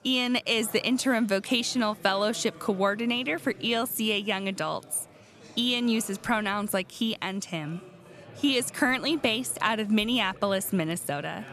Ian is the Interim Vocational Fellowship Coordinator for ELCA Young Adults. Ian uses pronouns like he and him. He is currently based out of Minneapolis, Minnesota.